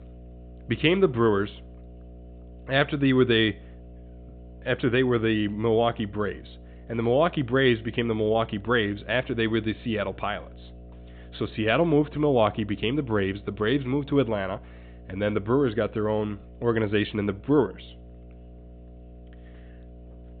became the Brewers after they were the after they were the Milwaukee Braves. And the Milwaukee Braves became the Milwaukee Braves after they were the Seattle Pilots. So, Seattle moved to Milwaukee, became the Braves. The Braves moved to Atlanta, and then the Brewers got their own organization in the Brewers.